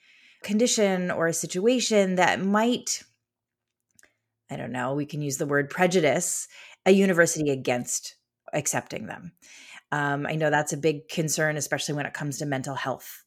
condition or a situation that might i don't know we can use the word prejudice a university against accepting them um, i know that's a big concern especially when it comes to mental health